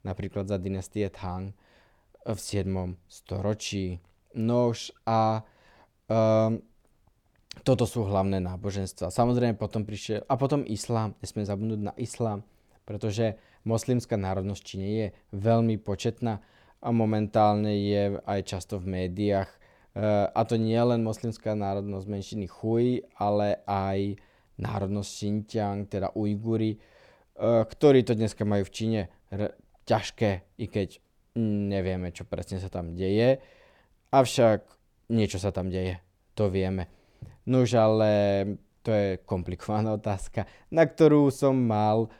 napríklad za dynastie Tang v 7. storočí nož a um, toto sú hlavné náboženstva. Samozrejme potom prišiel a potom Islám, sme zabudnúť na Islám, pretože moslimská národnosť v Číne je veľmi početná a momentálne je aj často v médiách e, a to nie len moslimská národnosť menšiny chují, ale aj národnosť Xinjiang, teda Ujguri, ktorí to dneska majú v Číne ťažké, i keď nevieme, čo presne sa tam deje. Avšak niečo sa tam deje, to vieme. Nož ale to je komplikovaná otázka, na ktorú som mal,